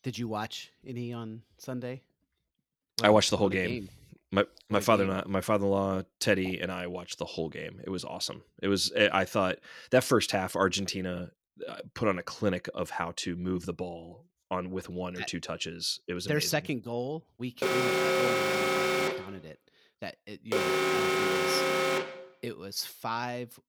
did you watch any on Sunday? When I watched, watched the whole game. game. My my okay. father and my father in law Teddy and I watched the whole game. It was awesome. It was I thought that first half Argentina put on a clinic of how to move the ball on with one that, or two touches. It was their amazing. second goal. We can, we went back. Owen and I went back and counted it. That it you know uh, it was it was five